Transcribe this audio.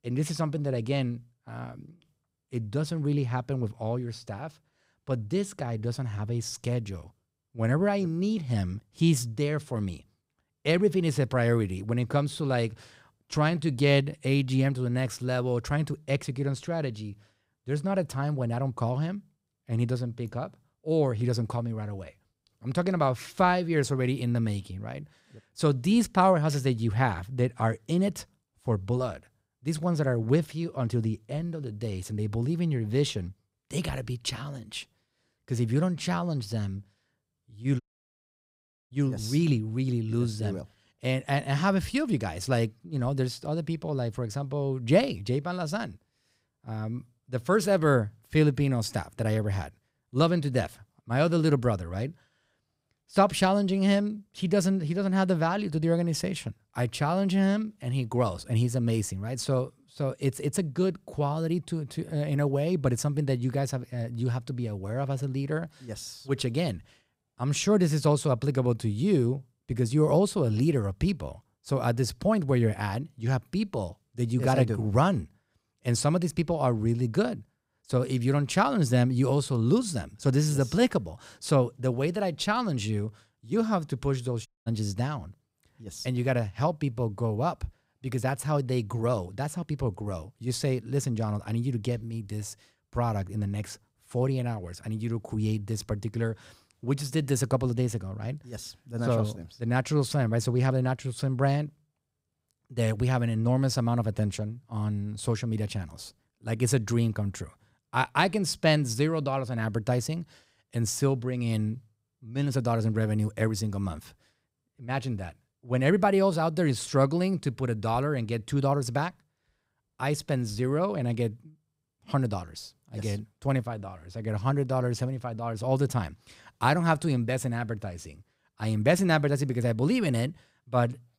and this is something that again um, it doesn't really happen with all your staff but this guy doesn't have a schedule whenever i need him he's there for me everything is a priority when it comes to like trying to get agm to the next level trying to execute on strategy there's not a time when i don't call him and he doesn't pick up or he doesn't call me right away I'm talking about five years already in the making, right? Yep. So, these powerhouses that you have that are in it for blood, these ones that are with you until the end of the days so and they believe in your vision, they gotta be challenged. Because if you don't challenge them, you You yes. really, really lose yes. them. And I have a few of you guys, like, you know, there's other people, like, for example, Jay, Jay Panlazan, um, the first ever Filipino staff that I ever had, loving to death, my other little brother, right? stop challenging him he doesn't he doesn't have the value to the organization i challenge him and he grows and he's amazing right so so it's it's a good quality to to uh, in a way but it's something that you guys have uh, you have to be aware of as a leader yes which again i'm sure this is also applicable to you because you're also a leader of people so at this point where you're at you have people that you yes, got to run and some of these people are really good so if you don't challenge them, you also lose them. So this yes. is applicable. So the way that I challenge you, you have to push those challenges down. Yes. And you got to help people go up because that's how they grow. That's how people grow. You say, listen, John, I need you to get me this product in the next 48 hours. I need you to create this particular. We just did this a couple of days ago, right? Yes. The Natural so, Slims. The Natural Slim, right? So we have a Natural Slim brand that we have an enormous amount of attention on social media channels. Like it's a dream come true. I can spend $0 on advertising and still bring in millions of dollars in revenue every single month. Imagine that. When everybody else out there is struggling to put a dollar and get $2 back, I spend zero and I get $100. I yes. get $25. I get $100, $75 all the time. I don't have to invest in advertising. I invest in advertising because I believe in it, but